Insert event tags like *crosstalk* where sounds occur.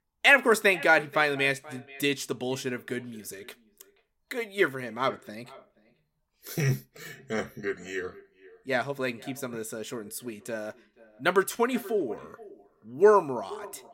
and of course thank god he finally managed to ditch the bullshit of good music good year for him i would think *laughs* good year yeah hopefully i can keep some of this uh, short and sweet uh, number 24 wormrot